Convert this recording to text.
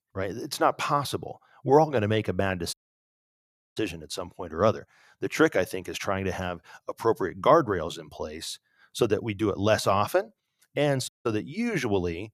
right? It's not possible. We're all going to make a bad decision at some point or other. The trick, I think, is trying to have appropriate guardrails in place so that we do it less often, and so that usually